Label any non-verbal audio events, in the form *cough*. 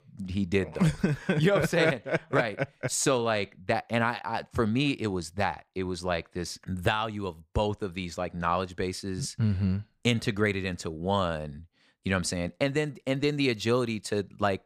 he did though *laughs* you know what i'm saying *laughs* right so like that and I, I for me it was that it was like this value of both of these like knowledge bases mm-hmm. integrated into one You know what I'm saying, and then and then the agility to like